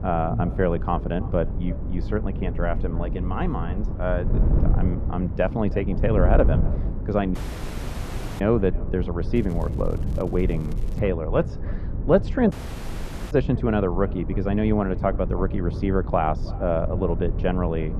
Uh, I'm fairly confident, but you you certainly can't draft him. Like in my mind, uh, I'm I'm definitely taking Taylor ahead of him because I know that there's a receiving workload awaiting Taylor. Let's let's transition to another rookie because I know you wanted to talk about the rookie receiver class uh, a little bit generally,